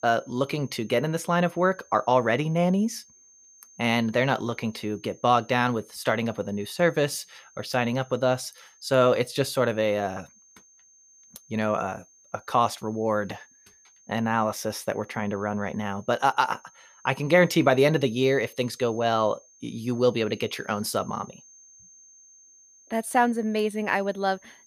uh, looking to get in this line of work are already nannies and they're not looking to get bogged down with starting up with a new service or signing up with us so it's just sort of a uh, you know a, a cost reward analysis that we're trying to run right now but I, I, I can guarantee by the end of the year if things go well you will be able to get your own sub mommy that sounds amazing i would love